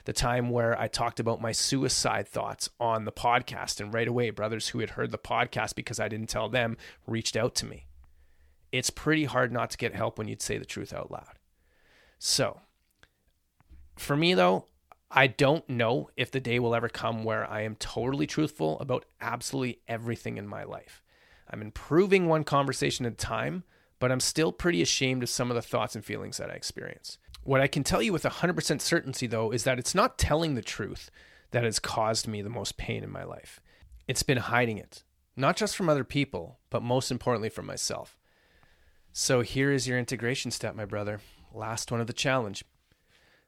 The time where I talked about my suicide thoughts on the podcast, and right away, brothers who had heard the podcast because I didn't tell them reached out to me. It's pretty hard not to get help when you'd say the truth out loud. So, for me though, I don't know if the day will ever come where I am totally truthful about absolutely everything in my life. I'm improving one conversation at a time, but I'm still pretty ashamed of some of the thoughts and feelings that I experience. What I can tell you with 100% certainty, though, is that it's not telling the truth that has caused me the most pain in my life. It's been hiding it, not just from other people, but most importantly from myself. So here is your integration step, my brother. Last one of the challenge.